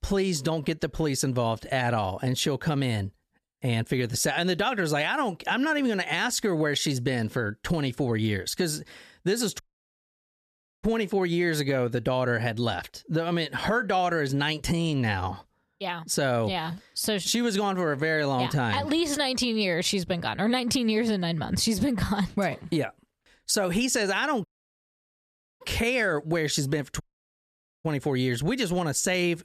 please don't get the police involved at all and she'll come in and figure this out and the doctor's like i don't i'm not even going to ask her where she's been for 24 years because this is 24 years ago the daughter had left the, i mean her daughter is 19 now yeah. So, yeah. so she, she was gone for a very long yeah. time. At least 19 years she's been gone, or 19 years and nine months she's been gone. Right. yeah. So he says, I don't care where she's been for 24 years. We just want to save